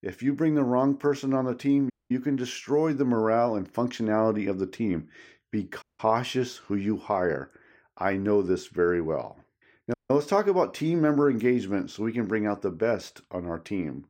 If you bring the wrong person on the team, you can destroy the morale and functionality of the team. Be cautious who you hire. I know this very well. Now, let's talk about team member engagement so we can bring out the best on our team.